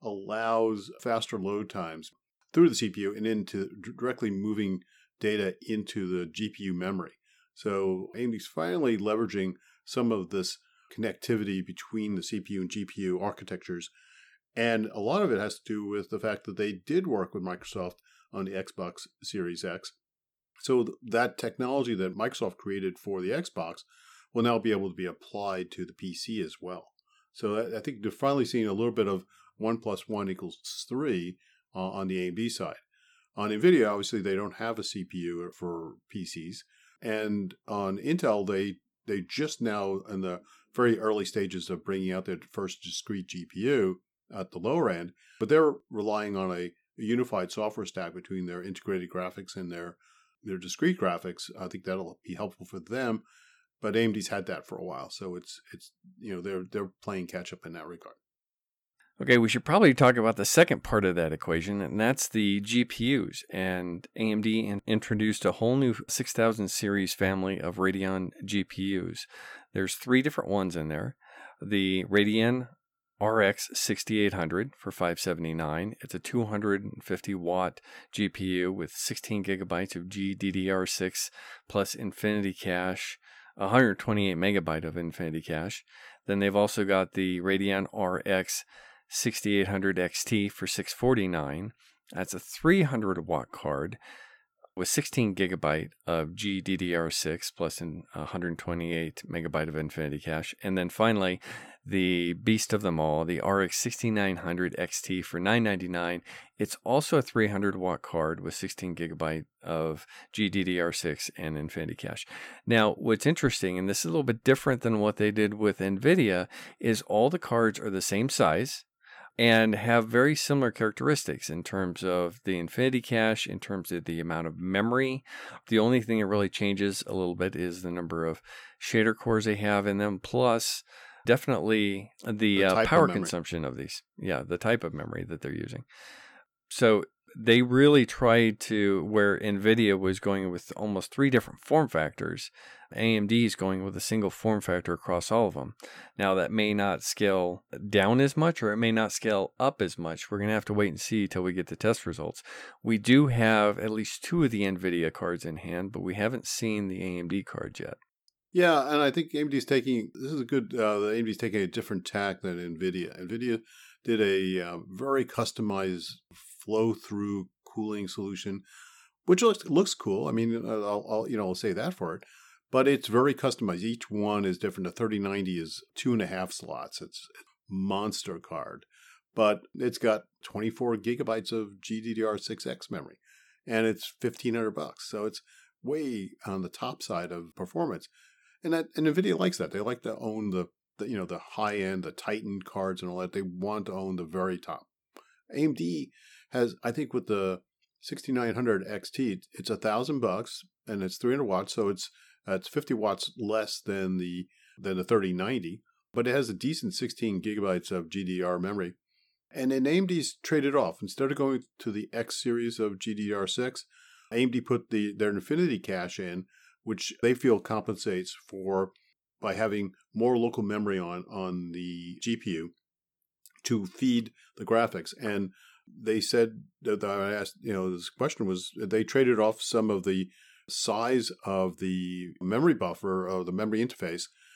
allows faster load times through the CPU and into directly moving data into the GPU memory. So AMD is finally leveraging some of this connectivity between the CPU and GPU architectures. And a lot of it has to do with the fact that they did work with Microsoft on the Xbox Series X. So that technology that Microsoft created for the Xbox will now be able to be applied to the PC as well. So I think they are finally seeing a little bit of one plus one equals three uh, on the AMD side. On NVIDIA, obviously they don't have a CPU for PCs, and on Intel they they just now in the very early stages of bringing out their first discrete GPU at the lower end. But they're relying on a, a unified software stack between their integrated graphics and their their discrete graphics, I think that'll be helpful for them, but AMD's had that for a while, so it's it's you know they're they're playing catch up in that regard. Okay, we should probably talk about the second part of that equation, and that's the GPUs and AMD introduced a whole new six thousand series family of Radeon GPUs. There's three different ones in there, the Radeon. RX 6800 for 579. It's a 250 watt GPU with 16 gigabytes of GDDR6 plus Infinity Cache, 128 megabyte of Infinity Cache. Then they've also got the Radeon RX 6800 XT for 649. That's a 300 watt card with 16 gigabyte of gddr6 plus an 128 megabyte of infinity cache and then finally the beast of them all the rx6900 xt for 999 it's also a 300 watt card with 16 gigabyte of gddr6 and infinity cache now what's interesting and this is a little bit different than what they did with nvidia is all the cards are the same size and have very similar characteristics in terms of the Infinity Cache, in terms of the amount of memory. The only thing that really changes a little bit is the number of shader cores they have in them, plus definitely the, the uh, power of consumption of these. Yeah, the type of memory that they're using. So they really tried to where Nvidia was going with almost three different form factors AMD is going with a single form factor across all of them now that may not scale down as much or it may not scale up as much we're going to have to wait and see till we get the test results we do have at least two of the Nvidia cards in hand but we haven't seen the AMD cards yet yeah and i think AMD is taking this is a good uh AMD is taking a different tack than Nvidia Nvidia did a uh, very customized Flow through cooling solution, which looks looks cool. I mean, I'll, I'll you know I'll say that for it, but it's very customized. Each one is different. The thirty ninety is two and a half slots. It's monster card, but it's got twenty four gigabytes of GDDR six X memory, and it's fifteen hundred bucks. So it's way on the top side of performance, and, that, and Nvidia likes that. They like to own the, the you know the high end, the Titan cards, and all that. They want to own the very top. AMD has, I think with the 6900 XT, it's 1000 bucks and it's 300 watts, so it's, uh, it's 50 watts less than the, than the 3090, but it has a decent 16 gigabytes of GDR memory. And then AMD's traded off. Instead of going to the X series of GDR6, AMD put the their Infinity cache in, which they feel compensates for by having more local memory on, on the GPU to feed the graphics and they said that, that i asked you know this question was they traded off some of the size of the memory buffer or the memory interface